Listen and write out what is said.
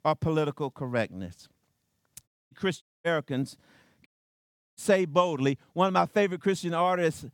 or political correctness. Christian Americans can say boldly, one of my favorite Christian artists